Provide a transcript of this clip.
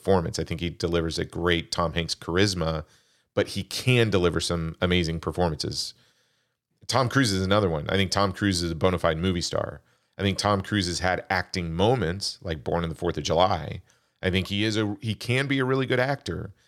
I think he delivers a great Tom Hanks charisma, but he can deliver some amazing performances. Tom Cruise is another one. I think Tom Cruise is a bona fide movie star. I think Tom Cruise has had acting moments, like Born in the Fourth of July. I think he is a he can be a really good actor,